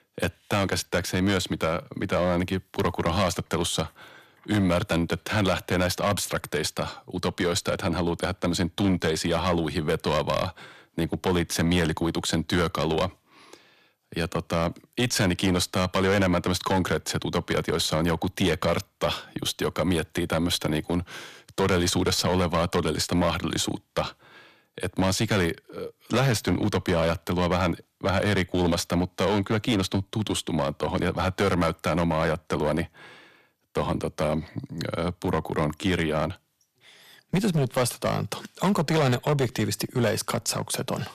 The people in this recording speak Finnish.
Tämä on käsittääkseni myös, mitä, mitä on ainakin Purokuron haastattelussa ymmärtänyt, että hän lähtee näistä abstrakteista utopioista, että hän haluaa tehdä tämmöisen tunteisiin ja haluihin vetoavaa niin kuin poliittisen mielikuituksen työkalua. Ja tota, itseäni kiinnostaa paljon enemmän tämmöiset konkreettiset utopiat, joissa on joku tiekartta, just, joka miettii tämmöistä niin kuin todellisuudessa olevaa todellista mahdollisuutta. Et mä oon sikäli äh, lähestyn utopia-ajattelua vähän, vähän eri kulmasta, mutta on kyllä kiinnostunut tutustumaan tuohon ja vähän törmäyttää omaa ajatteluani tuohon tota, äh, Purokuron kirjaan. Mitäs me nyt vastataan, Anto? Onko tilanne objektiivisesti yleiskatsaukseton?